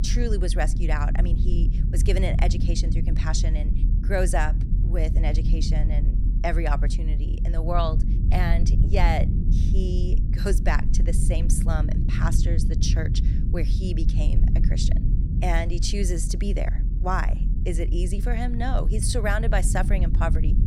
truly was rescued out. I mean he was given an education through compassion and grows up with an education and every opportunity in the world and yet he goes back to the same slum and pastors the church where he became a Christian and he chooses to be there. Why? Is it easy for him? No. He's surrounded by suffering and poverty